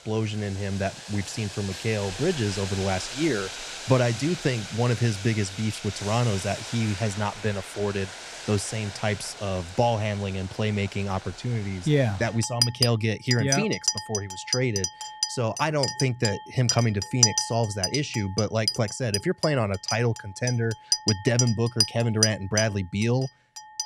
in him that we've seen from michael bridges over the last year but i do think one of his biggest beefs with toronto is that he has not been afforded those same types of ball handling and playmaking opportunities yeah. that we saw michael get here in yep. phoenix before he was traded so i don't think that him coming to phoenix solves that issue but like flex said if you're playing on a title contender with devin booker kevin durant and bradley beal